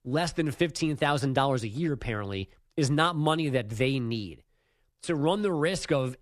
less than $15,000 a year, apparently, is not money that they need. To run the risk of